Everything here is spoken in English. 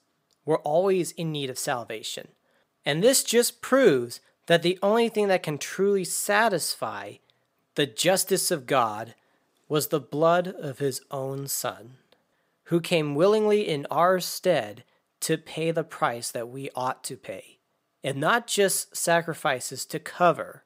We're always in need of salvation. And this just proves that the only thing that can truly satisfy the justice of God was the blood of His own Son, who came willingly in our stead to pay the price that we ought to pay. And not just sacrifices to cover.